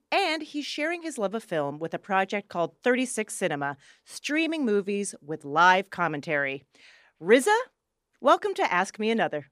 and he's sharing his love of film with a project called 36 Cinema, streaming movies with live commentary. Riza, welcome to Ask Me Another.